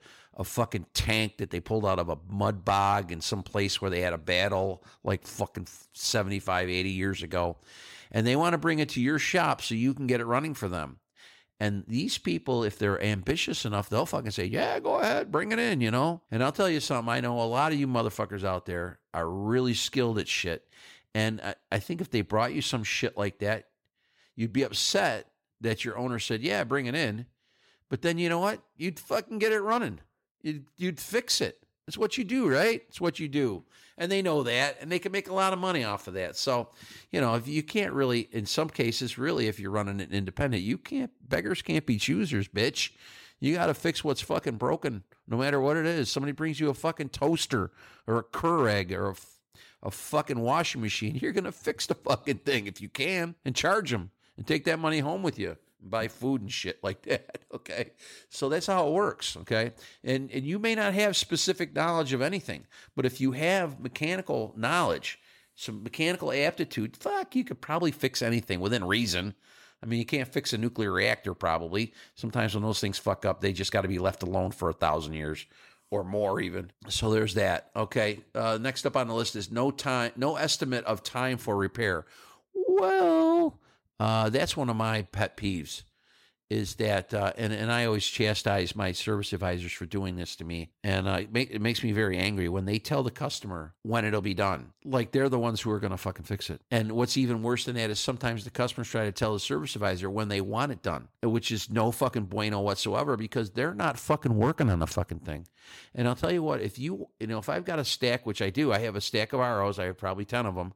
a fucking tank that they pulled out of a mud bog in some place where they had a battle like fucking 75, 80 years ago. And they want to bring it to your shop so you can get it running for them. And these people, if they're ambitious enough, they'll fucking say, Yeah, go ahead, bring it in, you know? And I'll tell you something. I know a lot of you motherfuckers out there are really skilled at shit. And I, I think if they brought you some shit like that, You'd be upset that your owner said, "Yeah, bring it in," but then you know what? You'd fucking get it running. You'd, you'd fix it. It's what you do, right? It's what you do. And they know that, and they can make a lot of money off of that. So, you know, if you can't really, in some cases, really, if you're running an independent, you can't. Beggars can't be choosers, bitch. You got to fix what's fucking broken, no matter what it is. Somebody brings you a fucking toaster or a curragh or a, a fucking washing machine, you're gonna fix the fucking thing if you can, and charge them. And take that money home with you and buy food and shit like that. Okay. So that's how it works. Okay. And, and you may not have specific knowledge of anything, but if you have mechanical knowledge, some mechanical aptitude, fuck, you could probably fix anything within reason. I mean, you can't fix a nuclear reactor, probably. Sometimes when those things fuck up, they just got to be left alone for a thousand years or more, even. So there's that. Okay. Uh, next up on the list is no time, no estimate of time for repair. Well,. Uh, that's one of my pet peeves, is that, uh, and and I always chastise my service advisors for doing this to me, and uh, it, make, it makes me very angry when they tell the customer when it'll be done, like they're the ones who are going to fucking fix it. And what's even worse than that is sometimes the customers try to tell the service advisor when they want it done, which is no fucking bueno whatsoever because they're not fucking working on the fucking thing. And I'll tell you what, if you, you know, if I've got a stack, which I do, I have a stack of ROs, I have probably ten of them,